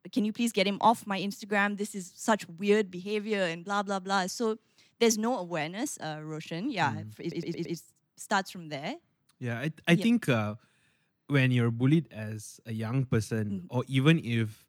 can you please get him off my Instagram? This is such weird behavior, and blah, blah, blah. So there's no awareness, uh, Roshan. Yeah, mm. it, it starts from there. Yeah, I, I yeah. think uh, when you're bullied as a young person, mm. or even if